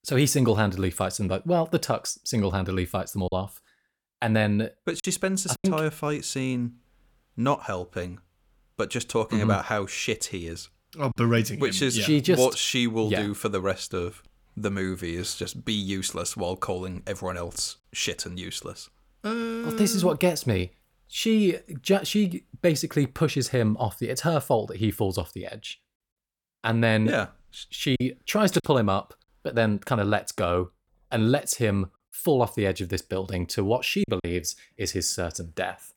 So he single-handedly fights them. Like, well, the tux single-handedly fights them all off. And then, but she spends this I entire think, fight scene not helping, but just talking mm-hmm. about how shit he is. Oh, berating which him. Which is yeah. she just, what she will yeah. do for the rest of the movie: is just be useless while calling everyone else shit and useless. Um. Well, this is what gets me. She, she basically pushes him off the. It's her fault that he falls off the edge. And then yeah. she tries to pull him up, but then kind of lets go and lets him fall off the edge of this building to what she believes is his certain death. Uh,